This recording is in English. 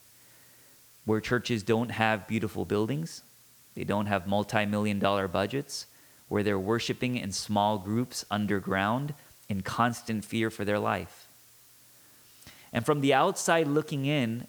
Where churches don't have beautiful buildings, they don't have multi million dollar budgets, where they're worshiping in small groups underground in constant fear for their life and from the outside looking in